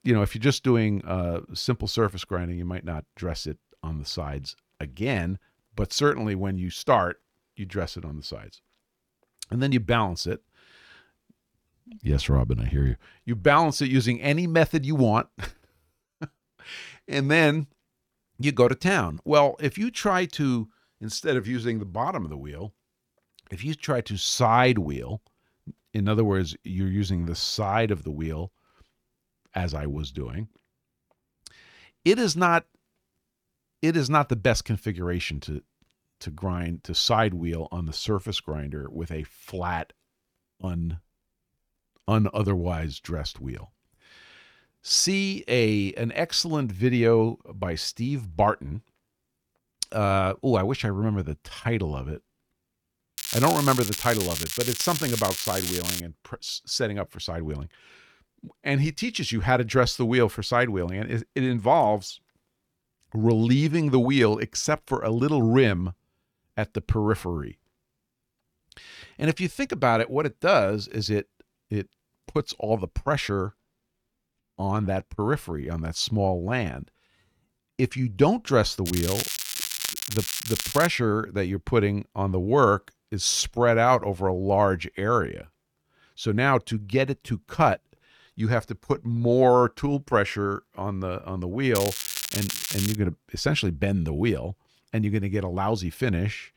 you know, if you're just doing a uh, simple surface grinding, you might not dress it on the sides again, but certainly when you start, you dress it on the sides. And then you balance it. Yes, Robin, I hear you. You balance it using any method you want. and then you go to town well if you try to instead of using the bottom of the wheel if you try to side wheel in other words you're using the side of the wheel as i was doing it is not it is not the best configuration to to grind to side wheel on the surface grinder with a flat un un otherwise dressed wheel see a, an excellent video by steve barton uh, oh i wish i remember the title of it i don't remember the title of it but it's something about side wheeling and setting up for side wheeling and he teaches you how to dress the wheel for side wheeling and it involves relieving the wheel except for a little rim at the periphery and if you think about it what it does is it it puts all the pressure on that periphery on that small land if you don't dress the wheel the the pressure that you're putting on the work is spread out over a large area so now to get it to cut you have to put more tool pressure on the on the wheel and and you're going to essentially bend the wheel and you're going to get a lousy finish